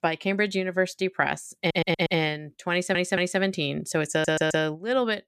by Cambridge University Press in 2017, so it's a little bit